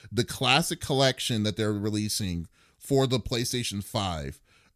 the classic collection that they're releasing for the PlayStation five,